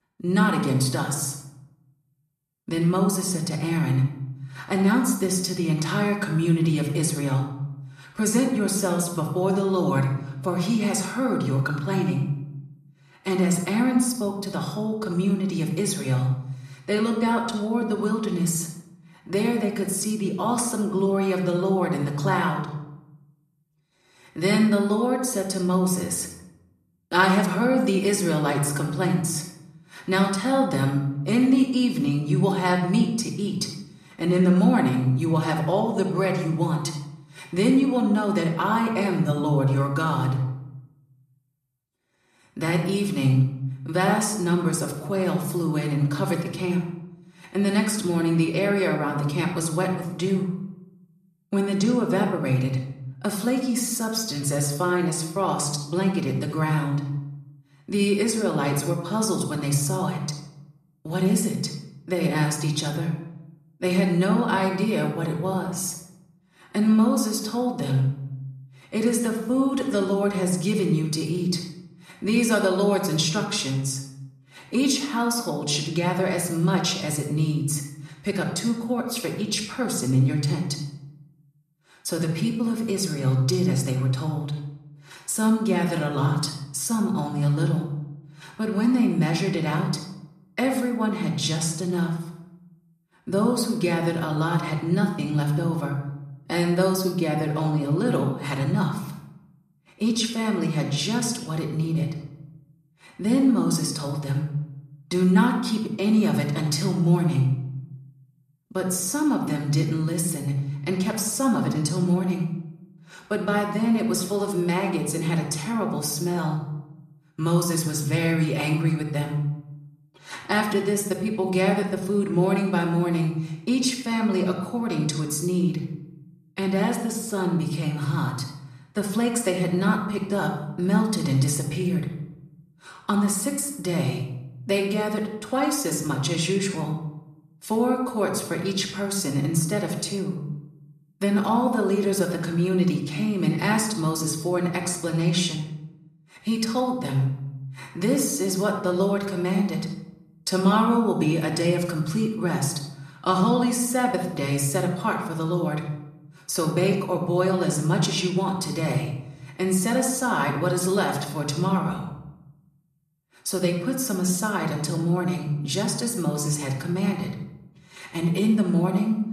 not against us. Then Moses said to Aaron, Announce this to the entire community of Israel. Present yourselves before the Lord, for he has heard your complaining. And as Aaron spoke to the whole community of Israel, they looked out toward the wilderness. There they could see the awesome glory of the Lord in the cloud. Then the Lord said to Moses, I have heard the Israelites' complaints. Now tell them, in the evening, you will have meat to eat, and in the morning, you will have all the bread you want. Then you will know that I am the Lord your God. That evening, vast numbers of quail flew in and covered the camp, and the next morning, the area around the camp was wet with dew. When the dew evaporated, a flaky substance as fine as frost blanketed the ground. The Israelites were puzzled when they saw it. What is it? they asked each other. They had no idea what it was. And Moses told them, It is the food the Lord has given you to eat. These are the Lord's instructions. Each household should gather as much as it needs. Pick up two quarts for each person in your tent. So the people of Israel did as they were told. Some gathered a lot, some only a little. But when they measured it out, Everyone had just enough. Those who gathered a lot had nothing left over, and those who gathered only a little had enough. Each family had just what it needed. Then Moses told them, Do not keep any of it until morning. But some of them didn't listen and kept some of it until morning. But by then it was full of maggots and had a terrible smell. Moses was very angry with them. After this, the people gathered the food morning by morning, each family according to its need. And as the sun became hot, the flakes they had not picked up melted and disappeared. On the sixth day, they gathered twice as much as usual four quarts for each person instead of two. Then all the leaders of the community came and asked Moses for an explanation. He told them, This is what the Lord commanded. Tomorrow will be a day of complete rest, a holy Sabbath day set apart for the Lord. So bake or boil as much as you want today, and set aside what is left for tomorrow. So they put some aside until morning, just as Moses had commanded. And in the morning,